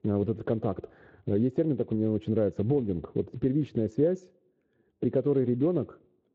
вот этот контакт. Есть термин такой, мне очень нравится, бондинг. Вот первичная связь, при которой ребенок